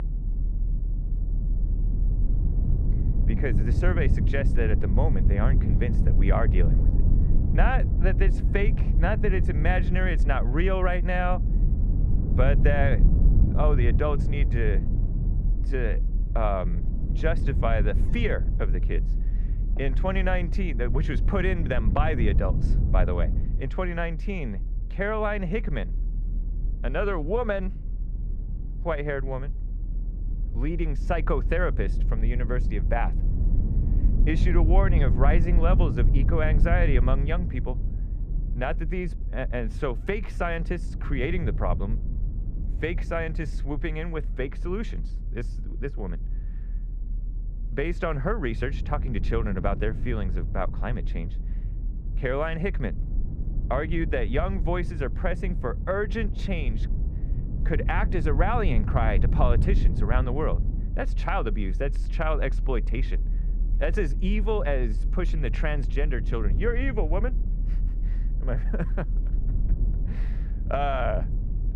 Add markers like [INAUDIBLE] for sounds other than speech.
Because the survey suggests that at the moment they aren't convinced that we are dealing with it. Not that it's fake, not that it's imaginary, it's not real right now, but that, oh, the adults need to, to um, justify the fear of the kids. In 2019, which was put in them by the adults, by the way, in 2019, Caroline Hickman, another woman, white haired woman, Leading psychotherapist from the University of Bath issued a warning of rising levels of eco anxiety among young people. Not that these, and so fake scientists creating the problem, fake scientists swooping in with fake solutions. This, this woman. Based on her research, talking to children about their feelings about climate change, Caroline Hickman argued that young voices are pressing for urgent change. Could act as a rallying cry to politicians around the world. That's child abuse. That's child exploitation. That's as evil as pushing the transgender children. You're evil, woman. [LAUGHS] uh,